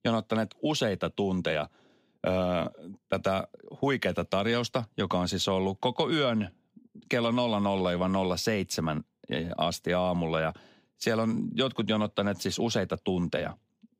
jonottaneet useita tunteja tätä huikeata tarjousta, joka on siis ollut koko yön kello 00-07 asti aamulla. Ja siellä on jotkut jonottaneet siis useita tunteja.